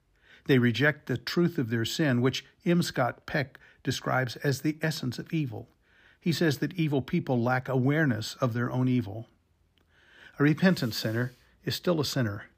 They reject the truth of their sin, which M. Scott Peck describes as the essence of evil. He says that evil people lack awareness of their own evil. A repentant sinner is still a sinner,